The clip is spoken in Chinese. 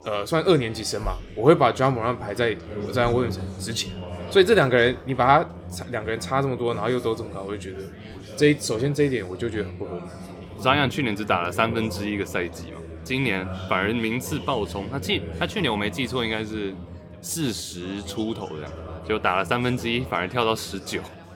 呃算二年级生嘛，我会把 John m r a n 排在我 z i o 之前。所以这两个人，你把他两个人差这么多，然后又都这么高，我就觉得。这首先这一点我就觉得很不合理。张扬去年只打了三分之一个赛季嘛，今年反而名次爆冲。他记他去年我没记错应该是四十出头这样，就打了三分之一，反而跳到十九